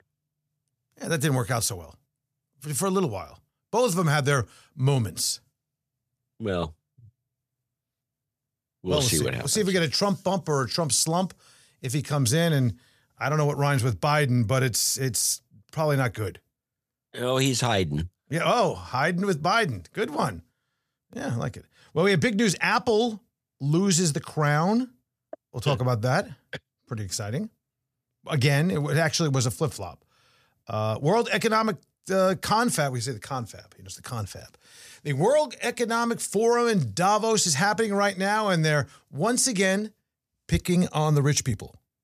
that didn't work out so well. For a little while. Both of them had their moments. Well. We'll we'll see see what happens. We'll see if we get a Trump bump or a Trump slump if he comes in, and I don't know what rhymes with Biden, but it's it's probably not good. Oh, he's hiding. Yeah. Oh, Hiding with Biden. Good one. Yeah, I like it. Well, we have big news Apple loses the crown. We'll talk about that. Pretty exciting. Again, it actually was a flip flop. Uh, World Economic uh, Confab. We say the Confab. You know, It's the Confab. The World Economic Forum in Davos is happening right now, and they're once again picking on the rich people.